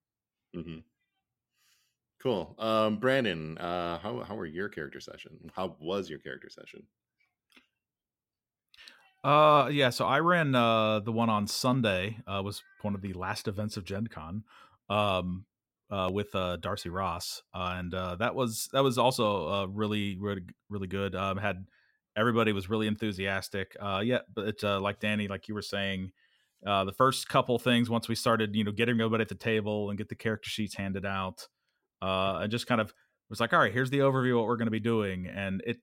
mm-hmm. cool um, brandon uh, how how were your character session how was your character session uh yeah, so I ran uh, the one on sunday uh was one of the last events of Gen con um uh, with uh, Darcy Ross, uh, and uh, that was that was also uh, really really really good. Um, had everybody was really enthusiastic. Uh, yeah, but it, uh, like Danny, like you were saying, uh, the first couple things once we started, you know, getting everybody at the table and get the character sheets handed out, and uh, just kind of was like, all right, here's the overview, of what we're going to be doing, and it